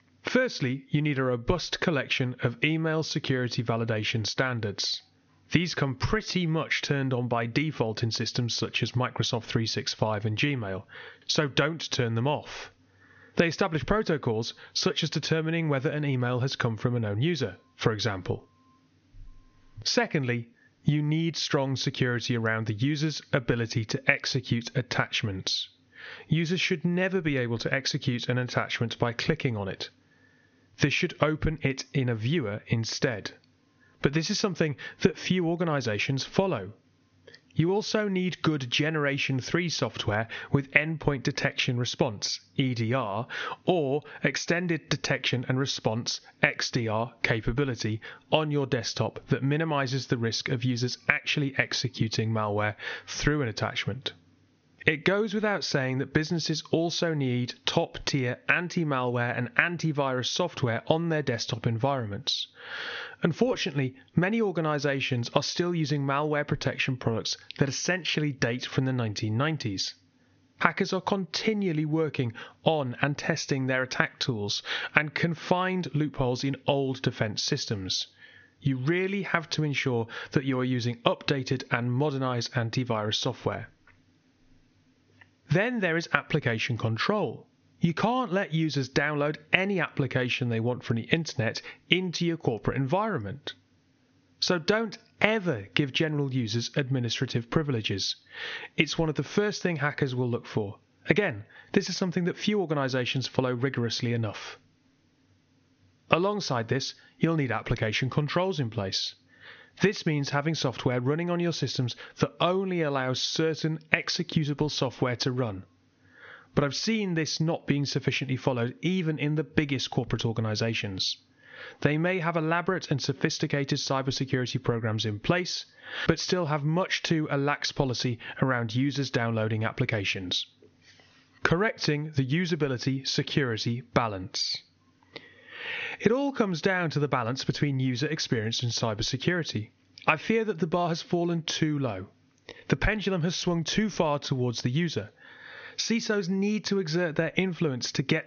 Firstly, you need a robust collection of email security validation standards. These come pretty much turned on by default in systems such as Microsoft 365 and Gmail, so don't turn them off. They establish protocols such as determining whether an email has come from a known user, for example. Secondly, you need strong security around the user's ability to execute attachments. Users should never be able to execute an attachment by clicking on it. This should open it in a viewer instead. But this is something that few organizations follow. You also need good generation 3 software with endpoint detection response (EDR) or extended detection and response (XDR) capability on your desktop that minimizes the risk of users actually executing malware through an attachment. It goes without saying that businesses also need top-tier anti-malware and antivirus software on their desktop environments. Unfortunately, many organizations are still using malware protection products that essentially date from the 1990s. Hackers are continually working on and testing their attack tools and can find loopholes in old defense systems. You really have to ensure that you are using updated and modernized antivirus software. Then there is application control. You can't let users download any application they want from the internet into your corporate environment. So don't ever give general users administrative privileges. It's one of the first things hackers will look for. Again, this is something that few organizations follow rigorously enough. Alongside this, you'll need application controls in place. This means having software running on your systems that only allows certain executable software to run but i've seen this not being sufficiently followed even in the biggest corporate organizations they may have elaborate and sophisticated cybersecurity programs in place but still have much too a lax policy around users downloading applications correcting the usability security balance it all comes down to the balance between user experience and cybersecurity i fear that the bar has fallen too low the pendulum has swung too far towards the user CISOs need to exert their influence to get